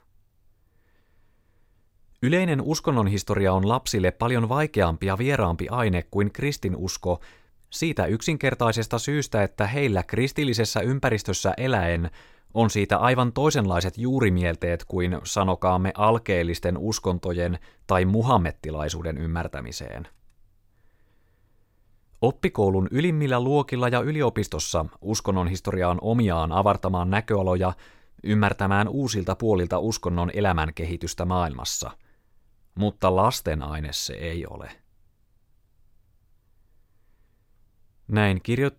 Yleinen uskonnonhistoria on lapsille paljon vaikeampi ja vieraampi aine kuin kristinusko, siitä yksinkertaisesta syystä, että heillä kristillisessä ympäristössä eläen on siitä aivan toisenlaiset juurimielteet kuin sanokaamme alkeellisten uskontojen tai muhammettilaisuuden ymmärtämiseen. Oppikoulun ylimmillä luokilla ja yliopistossa uskonnon historiaan omiaan avartamaan näköaloja ymmärtämään uusilta puolilta uskonnon elämän kehitystä maailmassa, mutta lasten ainesse ei ole. Näin